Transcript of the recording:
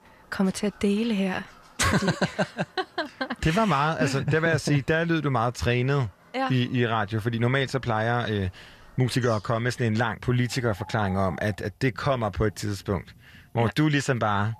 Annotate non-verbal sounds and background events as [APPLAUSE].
kommer til at dele her. [LAUGHS] det var meget, altså der var jeg sige, der lyder du meget trænet ja. i, i, radio, fordi normalt så plejer øh, musikere at komme med sådan en lang politikerforklaring om, at, at, det kommer på et tidspunkt, hvor ja. du ligesom bare det